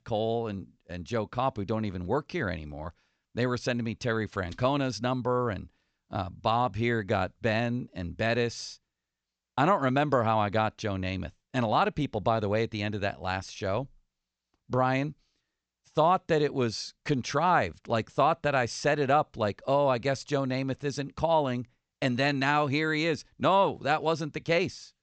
Cole and, and Joe Kopp, who don't even work here anymore. They were sending me Terry Francona's number. And uh, Bob here got Ben and Bettis. I don't remember how I got Joe Namath. And a lot of people, by the way, at the end of that last show, Brian, thought that it was contrived, like thought that I set it up like, oh, I guess Joe Namath isn't calling. And then now here he is. No, that wasn't the case